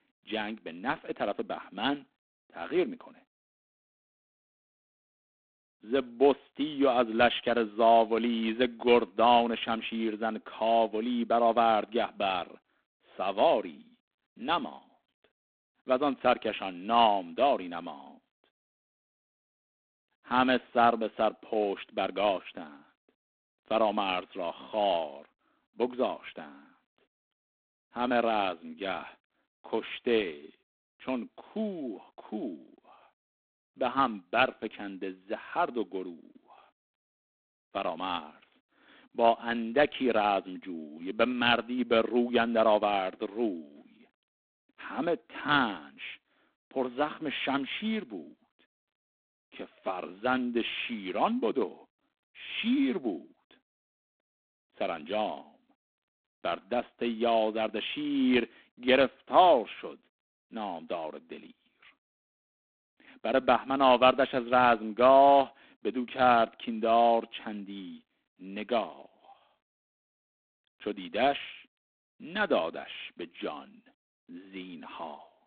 جنگ به نفع طرف بهمن تغییر میکنه ز بستی و از لشکر زاولی ز گردان شمشیرزن کاولی براورد گه بر سواری نماند و از آن سرکشان نامداری نماند همه سر به سر پشت برگاشتن فرامرز را خار بگذاشتند همه رزمگه کشته چون کوه کوه به هم برف کند زهر دو گروه فرامرز با اندکی رزم جوی به مردی به روی اندر آورد روی همه تنش پر زخم شمشیر بود که فرزند شیران بود و شیر بود سرانجام بر دست شیر گرفتار شد نامدار دلیر بر بهمن آوردش از رزمگاه بدو کرد کیندار چندی نگاه چو دیدش ندادش به جان